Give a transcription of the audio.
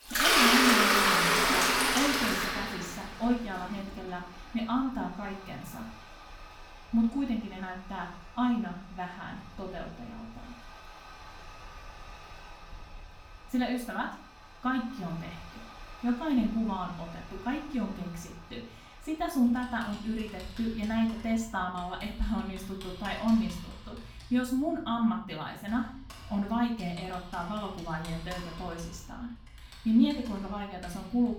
Ne elää omaa elämäänsä ja oikeissa käsissä, oikealla hetkellä ne antaa kaikkensa. Mutta kuitenkin ne näyttää aina vähän toteuttajaltaan. Sillä ystävät, kaikki on tehty. Jokainen kuva on otettu. Kaikki on keksitty. Sitä sun tätä on yritetty ja näitä testaamalla epäonnistuttu tai onnistuttu. Jos mun ammattilaisena on vaikea erottaa valokuvaajien töitä toisistaan niin mieti kuinka vaikeaa se on